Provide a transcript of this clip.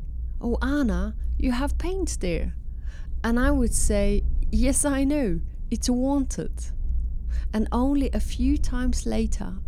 Oh, Anna, you have paint there. And I would say, Yes, I know, it's wanted. And only a few times later,